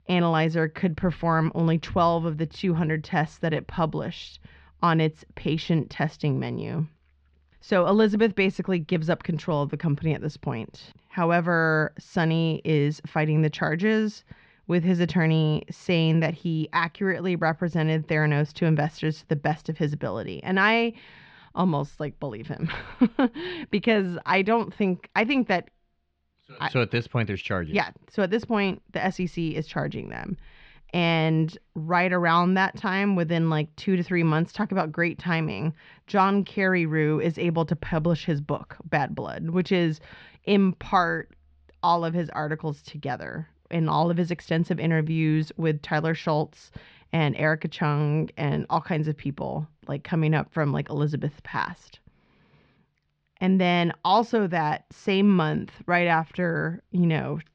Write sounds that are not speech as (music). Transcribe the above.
analyzer could perform only twelve of the two hundred tests that it published on its patient testing menu. So, Elizabeth basically gives up control of the company at this point. However, Sonny is fighting the charges with his attorney saying that he accurately represented Theranos to investors to the best of his ability. And I almost like believe him (laughs) because I don't think, I think that. So, so at I, this point, there's charges. Yeah. So, at this point, the SEC is charging them. And right around that time, within like two to three months, talk about great timing, John Kerry Rue is able to publish his book, Bad Blood, which is in part all of his articles together and all of his extensive interviews with Tyler Schultz and Erica Chung and all kinds of people like coming up from like Elizabeth's past. And then also that same month right after, you know,